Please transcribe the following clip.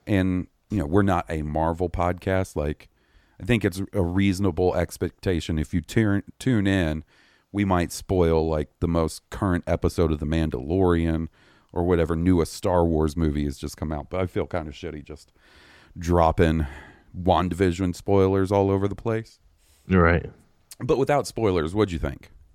And, you know, we're not a Marvel podcast. Like, I think it's a reasonable expectation if you t- tune in, we might spoil like the most current episode of the Mandalorian or whatever newest Star Wars movie has just come out. but I feel kind of shitty just dropping one division spoilers all over the place. You're right, but without spoilers, what'd you think?